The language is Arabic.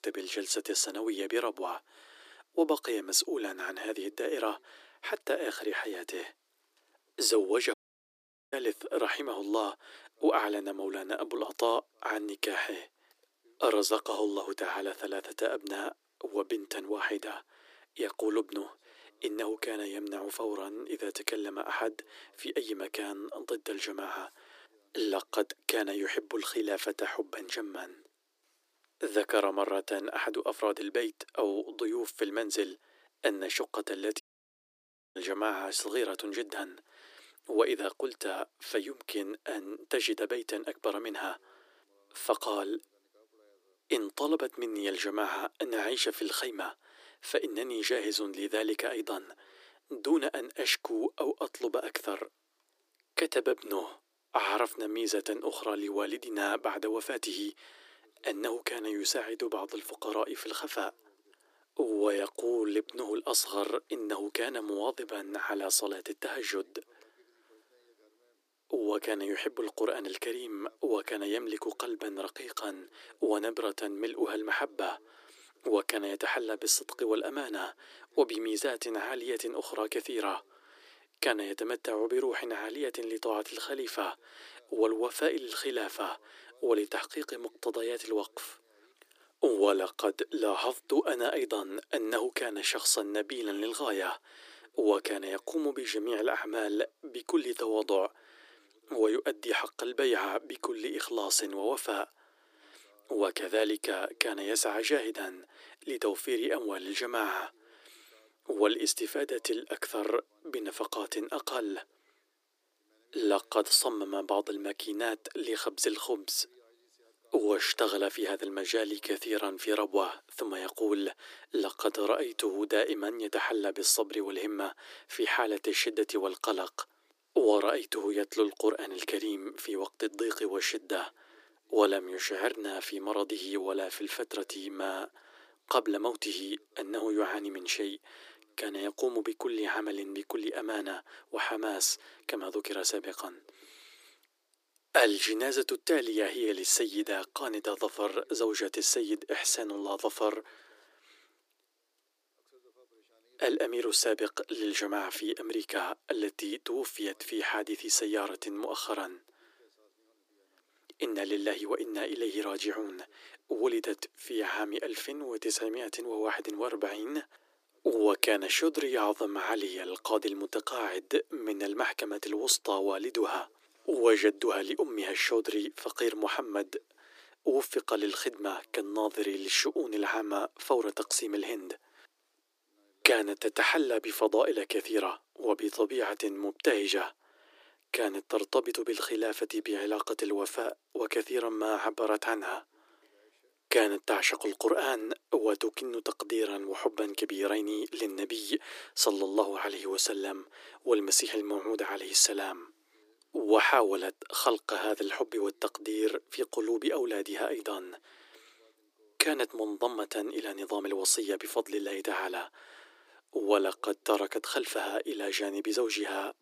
الجلسة السنوية بربوة. وبقي مسؤولاً عن هذه الدائرة حتى آخر حياته. زوجه الثالث رحمه الله، وأعلن مولانا أبو العطاء عن نكاحه. رزقه الله تعالى ثلاثة أبناء وبنتاً واحدة. يقول ابنه: إنه كان يمنع فوراً إذا تكلم أحد في أي مكان ضد الجماعة. لقد كان يحب الخلافة حباً جماً. ذكر مرة أحد أفراد البيت أو ضيوف في المنزل أن الشقة التي الجماعة صغيرة جداً. وإذا قلت فيمكن أن تجد بيتا أكبر منها، فقال: إن طلبت مني الجماعة أن أعيش في الخيمة فإنني جاهز لذلك أيضا، دون أن أشكو أو أطلب أكثر. كتب ابنه: عرفنا ميزة أخرى لوالدنا بعد وفاته أنه كان يساعد بعض الفقراء في الخفاء، ويقول ابنه الأصغر إنه كان مواظبا على صلاة التهجد. وكان يحب القرآن الكريم، وكان يملك قلبًا رقيقًا، ونبرة ملؤها المحبة، وكان يتحلى بالصدق والأمانة، وبميزات عالية أخرى كثيرة. كان يتمتع بروح عالية لطاعة الخليفة، والوفاء للخلافة، ولتحقيق مقتضيات الوقف. ولقد لاحظت أنا أيضًا أنه كان شخصًا نبيلًا للغاية، وكان يقوم بجميع الأعمال بكل تواضع. ويؤدي حق البيع بكل اخلاص ووفاء وكذلك كان يسعى جاهدا لتوفير اموال الجماعه والاستفاده الاكثر بنفقات اقل لقد صمم بعض الماكينات لخبز الخبز واشتغل في هذا المجال كثيرا في ربوه ثم يقول لقد رايته دائما يتحلى بالصبر والهمه في حاله الشده والقلق ورأيته يتلو القرآن الكريم في وقت الضيق والشدة ولم يشعرنا في مرضه ولا في الفترة ما قبل موته أنه يعاني من شيء كان يقوم بكل عمل بكل أمانة وحماس كما ذكر سابقا الجنازة التالية هي للسيدة قانتة ظفر زوجة السيد إحسان الله ظفر الأمير السابق للجماعة في أمريكا التي توفيت في حادث سيارة مؤخراً. إن لله وإنا إليه راجعون. ولدت في عام 1941. وكان شودري عظم علي القاضي المتقاعد من المحكمة الوسطى والدها وجدها لأمها الشودري فقير محمد. وفق للخدمة كالناظر للشؤون العامة فور تقسيم الهند. كانت تتحلى بفضائل كثيره وبطبيعه مبتهجه كانت ترتبط بالخلافه بعلاقه الوفاء وكثيرا ما عبرت عنها كانت تعشق القران وتكن تقديرا وحبا كبيرين للنبي صلى الله عليه وسلم والمسيح الموعود عليه السلام وحاولت خلق هذا الحب والتقدير في قلوب اولادها ايضا كانت منضمه الى نظام الوصيه بفضل الله تعالى ولقد تركت خلفها الى جانب زوجها